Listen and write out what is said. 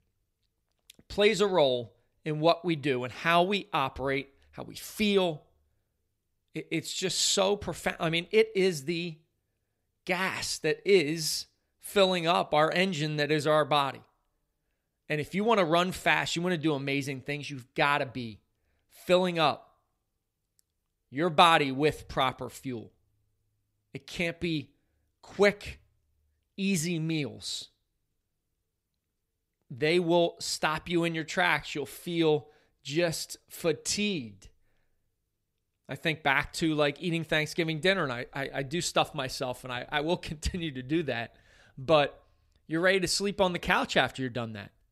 plays a role in what we do and how we operate, how we feel. It's just so profound. I mean, it is the gas that is filling up our engine that is our body. And if you want to run fast, you want to do amazing things, you've got to be filling up your body with proper fuel. It can't be quick easy meals they will stop you in your tracks you'll feel just fatigued i think back to like eating thanksgiving dinner and i i, I do stuff myself and I, I will continue to do that but you're ready to sleep on the couch after you're done that